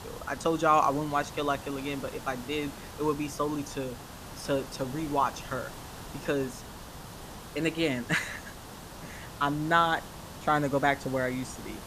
I told y'all I wouldn't watch Kill La Kill again, but if I did, it would be solely to to to rewatch her because and again I'm not trying to go back to where I used to be.